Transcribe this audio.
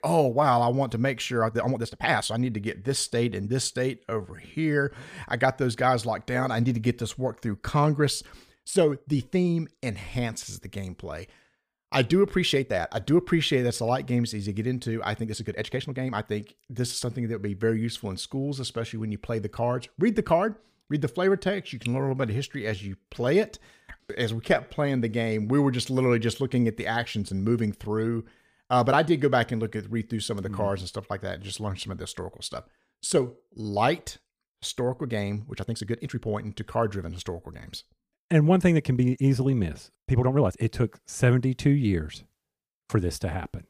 oh, wow, I want to make sure I, that I want this to pass. So I need to get this state and this state over here. I got those guys locked down. I need to get this work through Congress. So the theme enhances the gameplay. I do appreciate that. I do appreciate that's a light game, It's easy to get into. I think this is a good educational game. I think this is something that would be very useful in schools, especially when you play the cards. Read the card. Read the flavor text. You can learn a little bit of history as you play it. As we kept playing the game, we were just literally just looking at the actions and moving through. Uh, but I did go back and look at read through some of the mm-hmm. cards and stuff like that, and just learn some of the historical stuff. So light. Historical game, which I think is a good entry point into car-driven historical games. And one thing that can be easily missed, people don't realize, it took seventy-two years for this to happen,